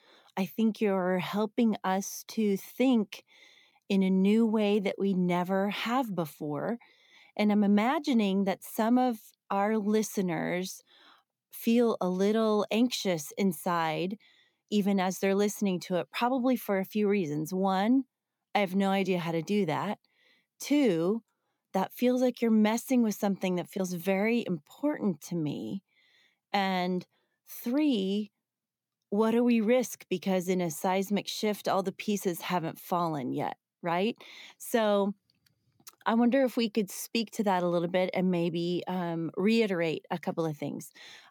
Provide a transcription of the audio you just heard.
I think you're helping us to think in a new way that we never have before. And I'm imagining that some of our listeners feel a little anxious inside, even as they're listening to it, probably for a few reasons. One, I have no idea how to do that. Two, that feels like you're messing with something that feels very important to me. And Three, what do we risk? Because in a seismic shift, all the pieces haven't fallen yet, right? So I wonder if we could speak to that a little bit and maybe um, reiterate a couple of things.